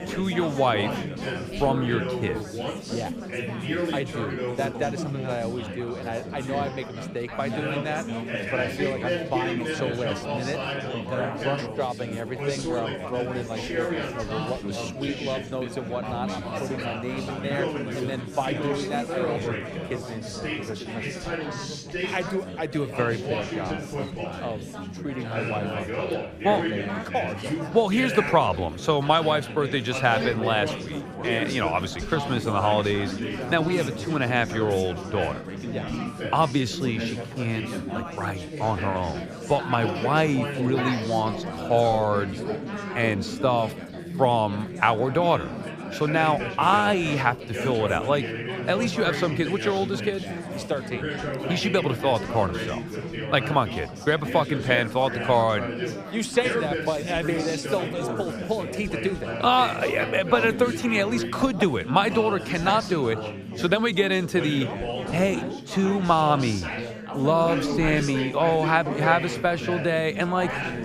to your wife from your kids? Yes, I do. That that is something that I always do. And I, I know I make a mistake by doing that, but I feel like I'm buying it so last minute that i'm rush jobbing everything where i'm throwing in like the you know the, the sweet love notes and whatnot i'm putting my name in there and then by doing that i also put the kids names in there because it's like i, I do i do a very bad job of of treating my wife on her well, birthday with the cards at least well here's the problem so my wife's birthday just happened last week and you know obviously christmas and the holidays now we have a two and a half year old daughter yes obviously she can't like write on her own but my wife really wants cards and stuff from our daughter. So now I have to fill it out. Like, at least you have some kids. What's your oldest kid? He's 13. So. He should be able to fill out the card himself. Like, come on, kid. Grab a fucking pen, fill out the card. You say that, but I mean, it's still it's pulling teeth to do that. Uh, but at 13, he at least could do it. My daughter cannot do it. So then we get into the hey, to mommy. Love Sammy, oh, have, have a special day. and like